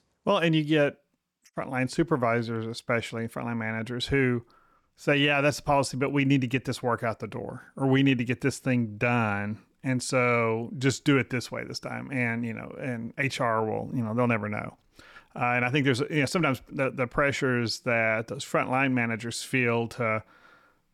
Well, and you get frontline supervisors, especially frontline managers, who say, Yeah, that's the policy, but we need to get this work out the door or we need to get this thing done. And so just do it this way this time. And, you know, and HR will, you know, they'll never know. Uh, and I think there's, you know, sometimes the, the pressures that those frontline managers feel to,